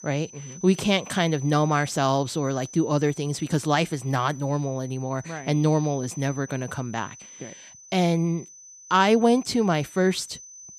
right? Mm-hmm. We can't kind of numb ourselves or like do other things because life is not normal anymore, right. and normal is never going to come back. Right. And I went to my first